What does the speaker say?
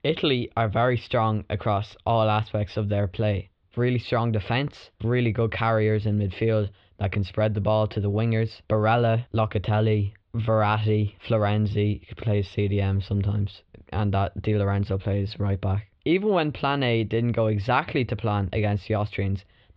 Italy are very strong across all aspects of their play really strong defense, really good carriers in midfield that can spread the ball to the wingers. Barella, Locatelli, Verratti, Florenzi plays CDM sometimes and that Di Lorenzo plays right back. Even when plan A didn't go exactly to plan against the Austrians,